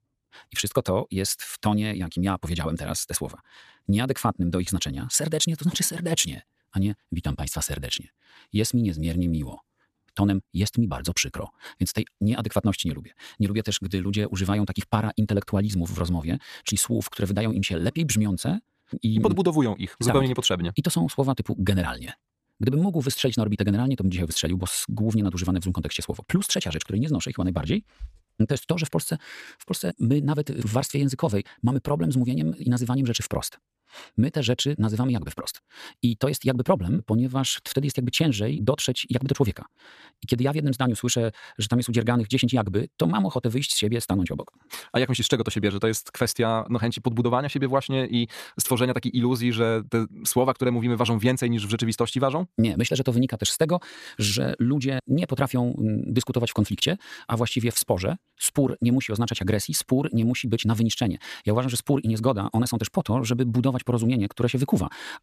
I wszystko to jest w tonie, jakim ja powiedziałem teraz te słowa, nieadekwatnym do ich znaczenia serdecznie, to znaczy serdecznie a nie witam Państwa serdecznie. Jest mi niezmiernie miło. Tonem jest mi bardzo przykro, więc tej nieadekwatności nie lubię. Nie lubię też, gdy ludzie używają takich paraintelektualizmów w rozmowie czyli słów, które wydają im się lepiej brzmiące. I, I podbudowują ich tak, zupełnie niepotrzebnie. I to są słowa typu generalnie. Gdybym mógł wystrzelić na orbitę generalnie, to bym dzisiaj wystrzelił, bo głównie nadużywane w złym kontekście słowo. Plus trzecia rzecz, której nie znoszę i chyba najbardziej, to jest to, że w Polsce, w Polsce, my nawet w warstwie językowej mamy problem z mówieniem i nazywaniem rzeczy wprost. My te rzeczy nazywamy jakby wprost. I to jest jakby problem, ponieważ wtedy jest jakby ciężej dotrzeć jakby do człowieka. I kiedy ja w jednym zdaniu słyszę, że tam jest udzierganych dziesięć jakby, to mam ochotę wyjść z siebie, stanąć obok. A jak myślisz, z czego to się bierze? To jest kwestia no, chęci podbudowania siebie, właśnie i stworzenia takiej iluzji, że te słowa, które mówimy, ważą więcej niż w rzeczywistości ważą? Nie, myślę, że to wynika też z tego, że ludzie nie potrafią dyskutować w konflikcie, a właściwie w sporze. Spór nie musi oznaczać agresji, spór nie musi być na wyniszczenie. Ja uważam, że spór i niezgoda one są też po to, żeby budować porozumienie, które się wykuwa.